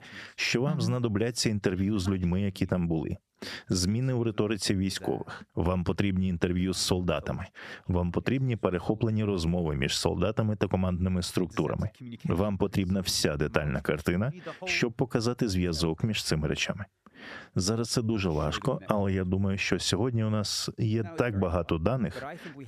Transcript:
що вам знадобляться інтерв'ю з людьми, які там були. Зміни у риториці військових, вам потрібні інтерв'ю з солдатами, вам потрібні перехоплені розмови між солдатами та командними структурами, вам потрібна вся детальна картина, щоб показати зв'язок між цими речами. Зараз це дуже важко, але я думаю, що сьогодні у нас є так багато даних,